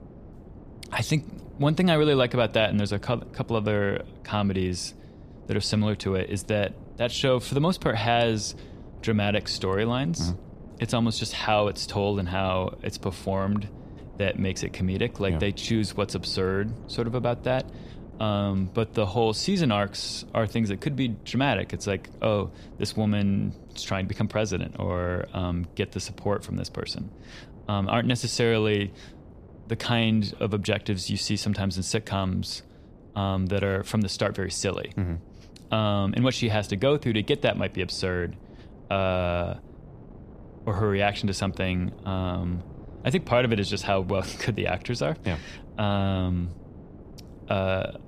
i think one thing i really like about that and there's a couple other comedies that are similar to it is that that show for the most part has dramatic storylines. Mm-hmm. it's almost just how it's told and how it's performed. That makes it comedic. Like yeah. they choose what's absurd, sort of about that. Um, but the whole season arcs are things that could be dramatic. It's like, oh, this woman is trying to become president or um, get the support from this person. Um, aren't necessarily the kind of objectives you see sometimes in sitcoms um, that are from the start very silly. Mm-hmm. Um, and what she has to go through to get that might be absurd uh, or her reaction to something. Um, I think part of it is just how well good the actors are. Yeah. Um, uh,